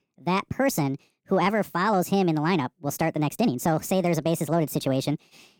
that person whoever follows him in the lineup will start the next inning so say there's a bases loaded situation